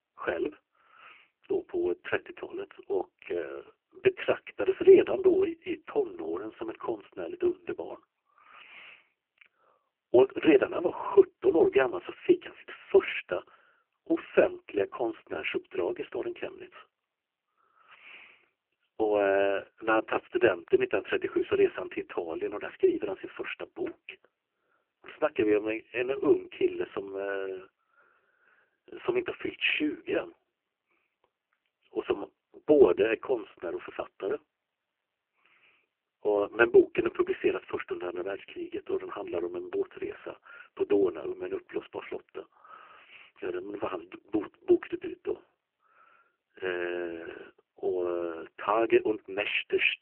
själv, då på 30-talet och betraktades redan då i tonåren som ett konstnärligt underbarn. Och redan när han var 17 år gammal så fick han sitt första offentliga konstnärsuppdrag i staden Chemnitz. Och eh, När han tagit studenten 1937 så reser han till Italien och där skriver han sin första bok. Och Då snackar vi om en, en ung kille som, eh, som inte har fyllt 20 Och som både är konstnär och författare. Och, men boken den publiceras först under andra världskriget och den handlar om en båtresa på Donau med en uppblåsbar flotta. Ja, Det var hans bo, bokdebut då. Eh, och Tage und